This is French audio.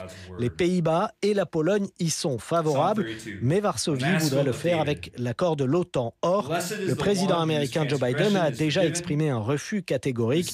les Pays-Bas et la Pologne y sont favorables, mais Varsovie voudrait le faire avec l'accord de l'OTAN. Or, le président américain Joe Biden a déjà exprimé un refus